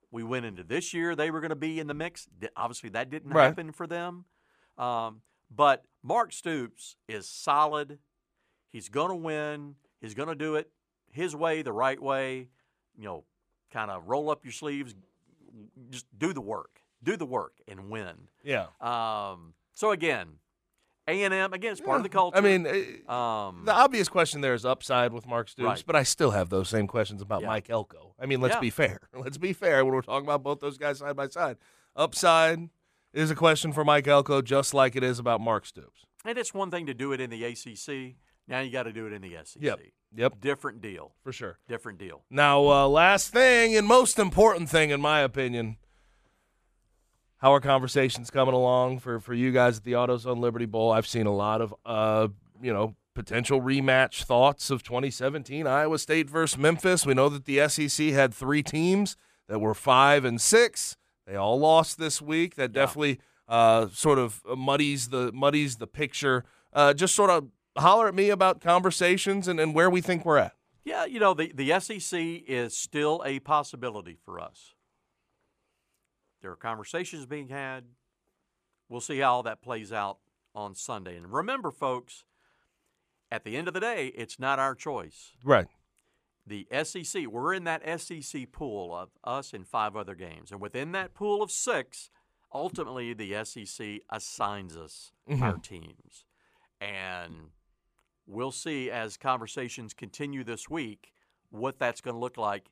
We went into this year, they were going to be in the mix. Obviously, that didn't right. happen for them. Um, but Mark Stoops is solid. He's going to win. He's going to do it his way, the right way. You know, kind of roll up your sleeves, just do the work, do the work and win. Yeah. Um, so, again, a and M again. It's yeah. part of the culture. I mean, um, the obvious question there is upside with Mark Stoops, right. but I still have those same questions about yeah. Mike Elko. I mean, let's yeah. be fair. Let's be fair when we're talking about both those guys side by side. Upside is a question for Mike Elko, just like it is about Mark Stoops. And it's one thing to do it in the ACC. Now you got to do it in the SEC. Yep, yep. Different deal for sure. Different deal. Now, uh, last thing and most important thing in my opinion how are conversations coming along for for you guys at the AutoZone liberty bowl i've seen a lot of uh, you know potential rematch thoughts of 2017 iowa state versus memphis we know that the sec had three teams that were five and six they all lost this week that definitely uh, sort of muddies the muddies the picture uh, just sort of holler at me about conversations and, and where we think we're at yeah you know the, the sec is still a possibility for us there are conversations being had. We'll see how all that plays out on Sunday. And remember, folks, at the end of the day, it's not our choice. Right. The SEC, we're in that SEC pool of us and five other games. And within that pool of six, ultimately the SEC assigns us mm-hmm. our teams. And we'll see as conversations continue this week what that's going to look like